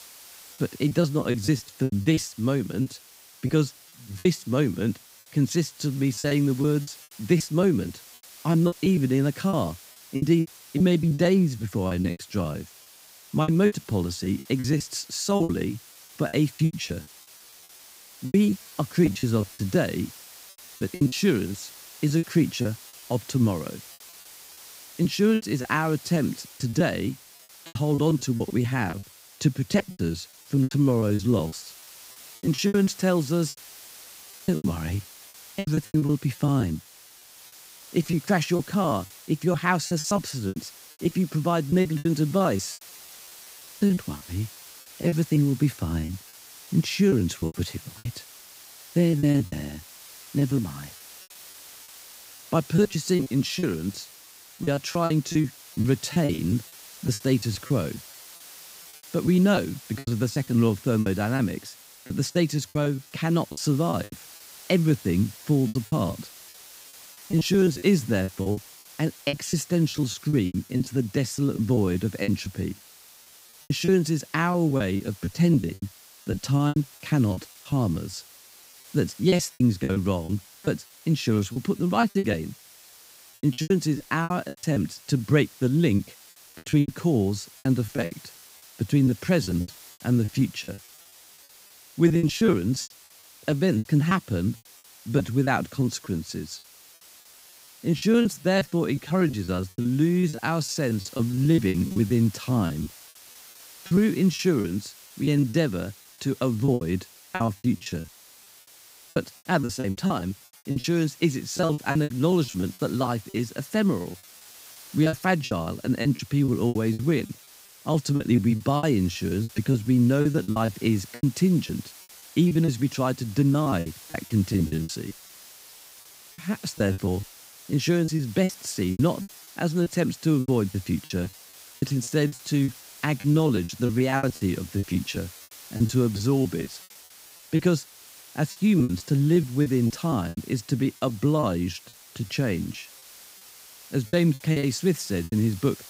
but it does not exist for this moment because this moment consists of me saying the words this moment. I'm not even in a car. Indeed, it may be days before I next drive. My motor policy exists solely for a future. We are creatures of today, but insurance. Is a creature of tomorrow. Insurance is our attempt today to hold on to what we have to protect us from tomorrow's loss. Insurance tells us, don't worry, everything will be fine. If you crash your car, if your house has subsidence, if you provide negligent advice, don't worry, everything will be fine. Insurance will put it right. There, there, there, never mind. By purchasing insurance, we are trying to retain the status quo. But we know, because of the second law of thermodynamics, that the status quo cannot survive. Everything falls apart. Insurance is, therefore, an existential scream into the desolate void of entropy. Insurance is our way of pretending that time cannot harm us. That, yes, things go wrong. But insurance will put them right again. Insurance is our attempt to break the link between cause and effect, between the present and the future. With insurance, events can happen, but without consequences. Insurance therefore encourages us to lose our sense of living within time. Through insurance, we endeavour to avoid our future. But at the same time, Insurance is itself an acknowledgement that life is ephemeral. We are fragile and entropy will always win. Ultimately, we buy insurance because we know that life is contingent, even as we try to deny that contingency. Perhaps, therefore, insurance is best seen not as an attempt to avoid the future, but instead to acknowledge the reality of the future and to absorb it. Because as humans, to live within time is to be obliged to change. As James K.A. Smith says in his book,